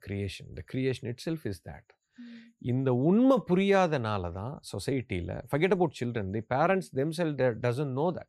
creation the creation it self is that இந்த உண்மை புரியாதனால தான் சொசைட்டியில் forget about children the parents them sell doesn't know